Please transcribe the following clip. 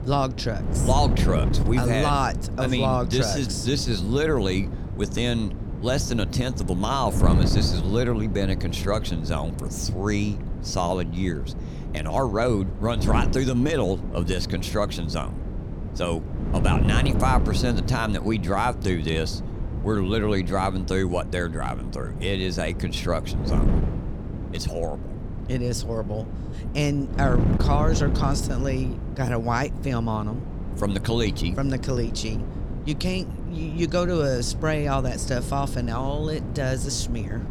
log trucks log trucks we have a had, lot of I mean, log this trucks is, this is literally within Less than a tenth of a mile from us, this has literally been a construction zone for three solid years. And our road runs right through the middle of this construction zone. So, about 95% of the time that we drive through this, we're literally driving through what they're driving through. It is a construction zone. It's horrible. It is horrible. And our cars are constantly got a white film on them from the Caliche. From the Caliche. You can't you, you go to a spray all that stuff off and all it does is smear.